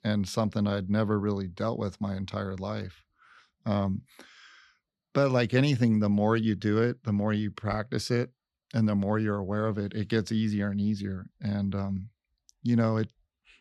and something I'd never really dealt with my entire life um but like anything, the more you do it, the more you practice it and the more you're aware of it, it gets easier and easier and um you know it